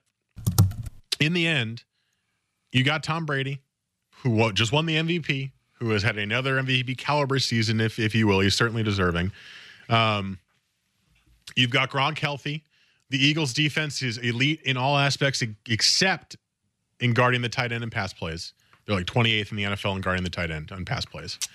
in the end, you got Tom Brady, who just won the MVP, who has had another MVP caliber season, if, if you will. He's certainly deserving. Um, you've got Gronk healthy. The Eagles' defense is elite in all aspects except in guarding the tight end and pass plays. They're like 28th in the NFL in guarding the tight end on pass plays.